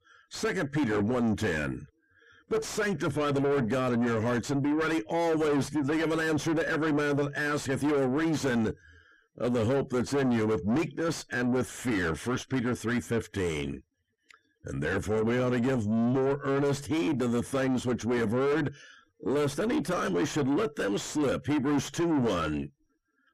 second peter one ten but sanctify the lord god in your hearts and be ready always to give an answer to every man that asketh you a reason of the hope that's in you with meekness and with fear first peter three fifteen and therefore we ought to give more earnest heed to the things which we have heard lest any time we should let them slip hebrews two one.